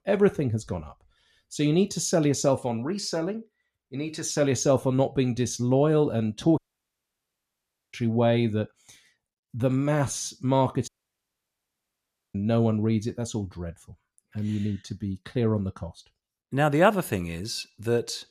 everything has gone up so you need to sell yourself on reselling you need to sell yourself on not being disloyal and talking derogatory way that the mass marketing and no one reads it. That's all dreadful. And you need to be clear on the cost. Now, the other thing is that